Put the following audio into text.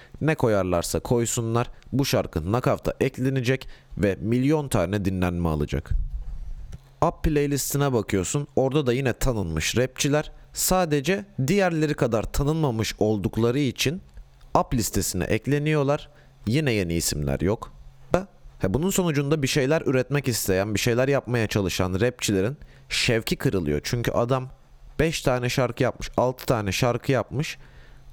ne koyarlarsa koysunlar bu şarkı nakavta eklenecek ve milyon tane dinlenme alacak. App playlist'ine bakıyorsun. Orada da yine tanınmış rapçiler sadece diğerleri kadar tanınmamış oldukları için app listesine ekleniyorlar. Yine yeni isimler yok. Ha, bunun sonucunda bir şeyler üretmek isteyen, bir şeyler yapmaya çalışan rapçilerin şevki kırılıyor. Çünkü adam 5 tane şarkı yapmış, 6 tane şarkı yapmış.